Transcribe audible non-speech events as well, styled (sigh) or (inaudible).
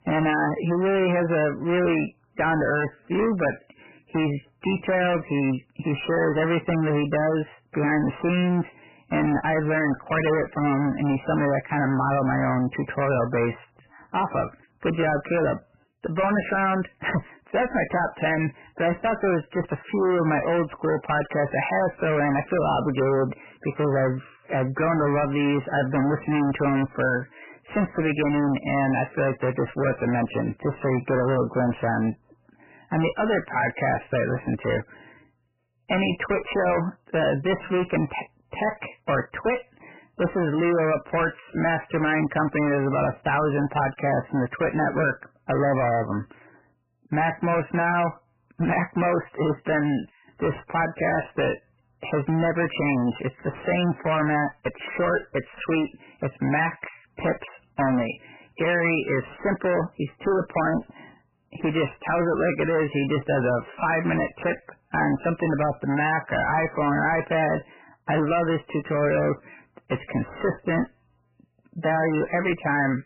and uh, he really has a really down to earth view. But he's Detailed, he he shares everything that he does behind the scenes, and I've learned quite a bit from him. And he's somebody that kind of model my own tutorial based off of. Good job, Caleb. The bonus round. (laughs) so that's my top ten. But I thought there was just a few of my old school podcasts I had to throw in. I feel obligated because I've I've grown to love these. I've been listening to them for since the beginning, and I feel like they're just worth a mention, just so you get a little glimpse on. On the other podcasts that I listen to. Any Twitch show, uh, this week in te- tech or Twit, this is Leo Laporte's mastermind company. There's about a thousand podcasts in the Twit network. I love all of them. MacMost now. MacMost has been this podcast that has never changed. It's the same format, it's short, it's sweet, it's Mac tips only. Gary is simple, he's to the point he just tells it like it is he just does a five minute tip on something about the mac or iphone or ipad i love his tutorials it's consistent value every time